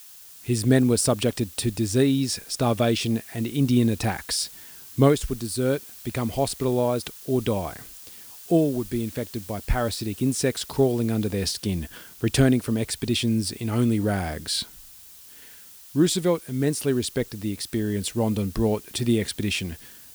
His men were subjected to disease, starvation, and Indian attacks. Most would desert, become hospitalized, or die. All would be infected by parasitic insects crawling under their skin, returning from expeditions in only rags. Roosevelt immensely respected the experience Rondon brought to the expedition.